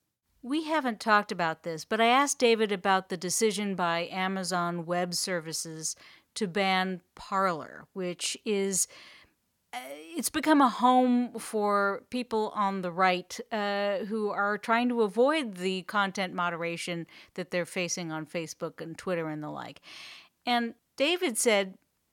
We haven't talked about this, but I asked David about the decision by Amazon Web Services to ban Parler, which is. It's become a home for people on the right uh, who are trying to avoid the content moderation that they're facing on Facebook and Twitter and the like. And David said